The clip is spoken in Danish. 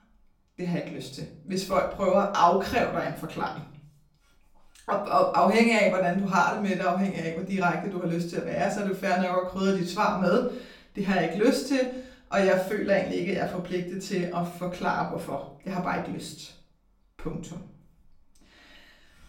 Det har jeg ikke lyst til. Hvis folk prøver at afkræve dig en forklaring. Og afhængig af, hvordan du har det med det, afhængig af hvor direkte du har lyst til at være, så er du færre nok at krydre dit svar med. Det har jeg ikke lyst til, og jeg føler egentlig ikke, at jeg er forpligtet til at forklare, hvorfor. Jeg har bare ikke lyst. Punktum.